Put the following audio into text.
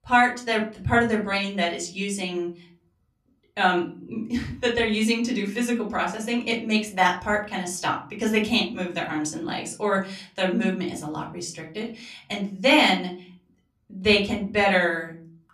part, the part of their brain that is using, um, that they're using to do physical processing, it makes that part kind of stop because they can't move their arms and legs or their movement is a lot restricted. And then they can better.